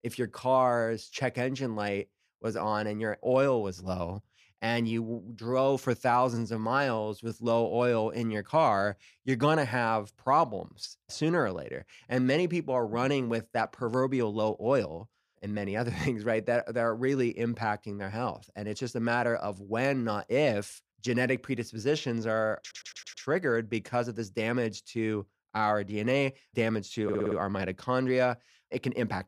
if your car's check engine light was on and your oil was low, and you drove for thousands of miles with low oil in your car, you're gonna have problems sooner or later. And many people are running with that proverbial low oil and many other things, right? That, that are really impacting their health. And it's just a matter of when, not if, genetic predispositions are triggered because of this damage to our DNA, damage to our mitochondria. It can